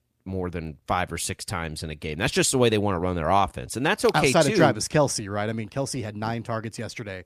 more than five or six times in a game. That's just the way they want to run their offense. And that's okay Outside too. Outside of Travis Kelsey, right? I mean, Kelsey had nine targets yesterday.